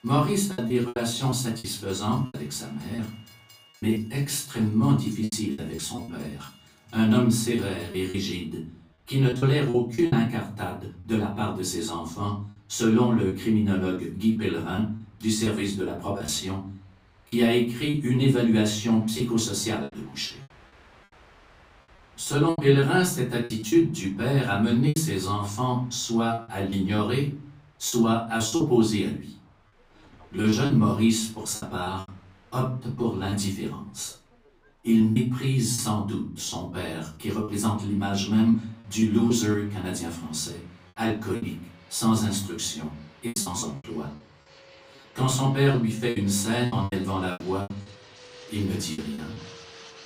Maurice a des relations satisfaisantes avec sa mère, mais extrêmement difficiles avec son père, un homme sévère et rigide, qui ne tolère aucune incartade de la part de ses enfants, selon le criminologue Guy Pellerin, du service de l'approbation, qui a écrit une évaluation psychosociale de Boucher. Selon Pèlerin, cette attitude du père a mené ses enfants soit à l'ignorer, soit à s'opposer à lui. Le jeune Maurice, pour sa part, opte pour l'indifférence. Il méprise sans doute son père qui représente l'image même du loser canadien-français, alcoolique, sans instruction et sans emploi. Quand son père lui fait une scène en élevant la voix, il ne dit rien,